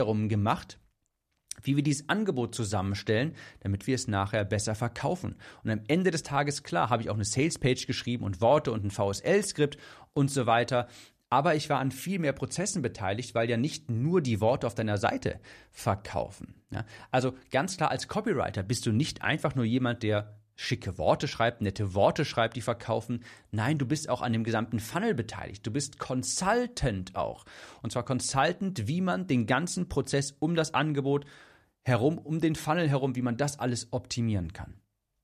gemacht, wie wir dieses Angebot zusammenstellen, damit wir es nachher besser verkaufen. Und am Ende des Tages, klar, habe ich auch eine Sales Page geschrieben und Worte und ein VSL-Skript und so weiter. Aber ich war an viel mehr Prozessen beteiligt, weil ja nicht nur die Worte auf deiner Seite verkaufen. Also ganz klar, als Copywriter bist du nicht einfach nur jemand, der schicke Worte schreibt, nette Worte schreibt, die verkaufen. Nein, du bist auch an dem gesamten Funnel beteiligt. Du bist Consultant auch. Und zwar Consultant, wie man den ganzen Prozess um das Angebot herum, um den Funnel herum, wie man das alles optimieren kann.